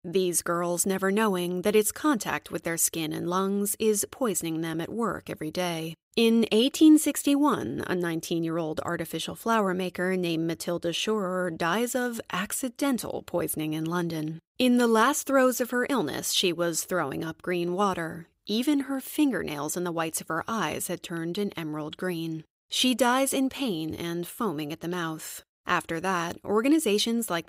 these girls never knowing that its contact with their skin and lungs is poisoning them at work every day. In 1861, a 19-year-old artificial flower maker named Matilda Schurer dies of accidental poisoning in London. In the last throes of her illness, she was throwing up green water. Even her fingernails and the whites of her eyes had turned an emerald green. She dies in pain and foaming at the mouth. After that, organizations like